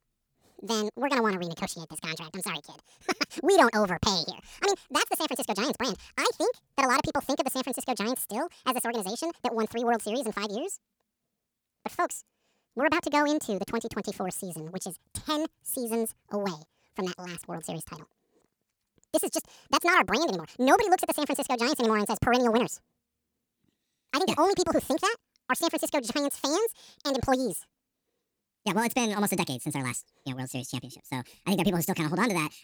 then we're going to want to renegotiate this contract. I'm sorry, kid. we don't overpay here. I mean, that's the San Francisco Giants brand. I think that a lot of people think of the San Francisco Giants still as this organization that won three World Series in five years. But folks, we're about to go into the 2024 season, which is 10 seasons away from that last World Series title. This is just that's not our brand anymore. Nobody looks at the San Francisco Giants anymore and says perennial winners. I think yeah. the only people who think that are San Francisco Giants fans and employees. Yeah, well, it's been almost a decade since our last, you know, World Series championship. So, I think there are people who still kind of hold on to that.